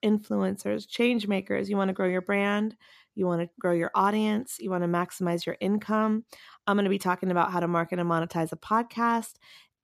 influencers, change makers. You want to grow your brand, you want to grow your audience, you want to maximize your income. I'm going to be talking about how to market and monetize a podcast.